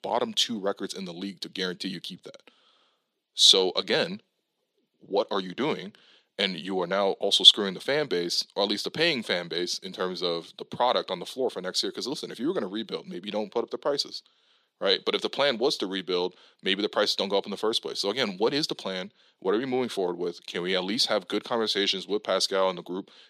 bottom two records in the league to guarantee you keep that. So, again, what are you doing? And you are now also screwing the fan base, or at least the paying fan base, in terms of the product on the floor for next year. Because, listen, if you were going to rebuild, maybe you don't put up the prices, right? But if the plan was to rebuild, maybe the prices don't go up in the first place. So, again, what is the plan? what are we moving forward with can we at least have good conversations with pascal and the group